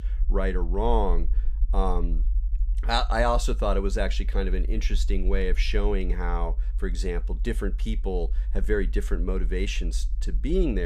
right or wrong, um, I, I also thought it was actually kind of an interesting way of showing how, for example, different people have very different motivations to being